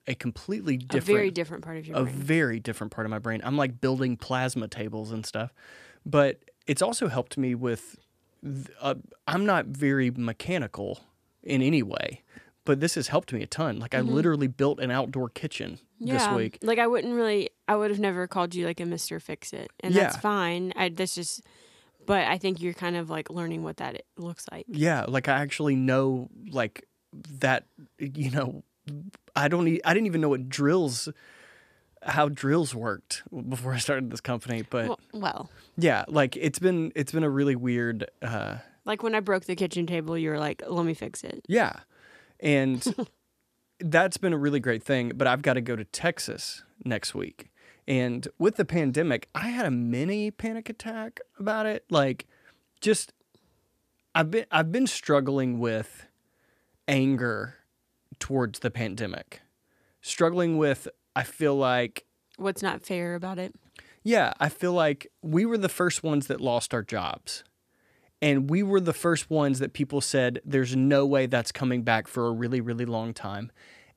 a completely a different, very different part of your a brain. A very different part of my brain. I'm like building plasma tables and stuff. But it's also helped me with uh, i'm not very mechanical in any way but this has helped me a ton like mm-hmm. i literally built an outdoor kitchen yeah. this week like i wouldn't really i would have never called you like a mr fix it and yeah. that's fine i that's just but i think you're kind of like learning what that looks like yeah like i actually know like that you know i don't need i didn't even know what drills how drills worked before I started this company, but well, well, yeah, like it's been it's been a really weird uh like when I broke the kitchen table, you were like, let me fix it, yeah, and that's been a really great thing, but I've got to go to Texas next week, and with the pandemic, I had a mini panic attack about it, like just i've been I've been struggling with anger towards the pandemic, struggling with I feel like. What's not fair about it? Yeah. I feel like we were the first ones that lost our jobs. And we were the first ones that people said, there's no way that's coming back for a really, really long time.